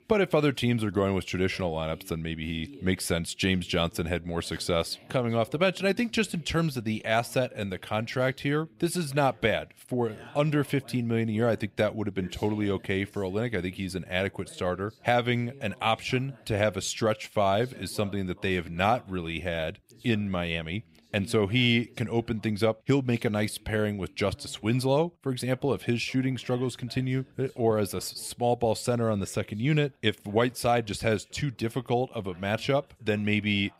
But if other teams are going with traditional lineups, then maybe he makes sense. James Johnson had more success coming off the bench. And I think just in terms of the asset and the contract here, this is not. Not bad for under 15 million a year. I think that would have been totally okay for Olympic. I think he's an adequate starter. Having an option to have a stretch five is something that they have not really had in Miami. And so he can open things up. He'll make a nice pairing with Justice Winslow, for example. If his shooting struggles continue, or as a small ball center on the second unit, if Whiteside just has too difficult of a matchup, then maybe